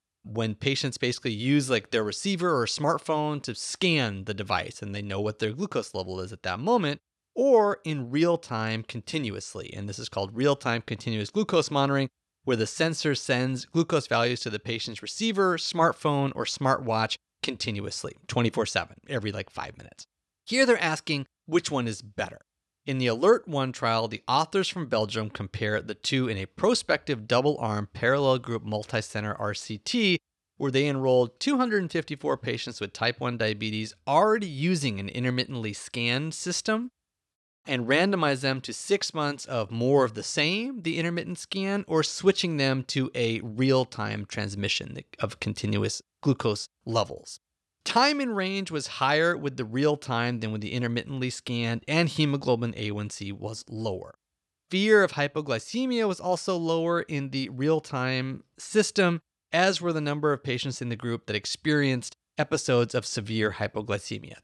when patients basically use like their receiver or smartphone to scan the device and they know what their glucose level is at that moment or in real time continuously and this is called real time continuous glucose monitoring where the sensor sends glucose values to the patient's receiver smartphone or smartwatch Continuously, 24 7, every like five minutes. Here they're asking which one is better. In the Alert One trial, the authors from Belgium compare the two in a prospective double arm parallel group multicenter RCT, where they enrolled 254 patients with type 1 diabetes already using an intermittently scanned system. And randomize them to six months of more of the same, the intermittent scan, or switching them to a real time transmission of continuous glucose levels. Time in range was higher with the real time than with the intermittently scanned, and hemoglobin A1C was lower. Fear of hypoglycemia was also lower in the real time system, as were the number of patients in the group that experienced episodes of severe hypoglycemia,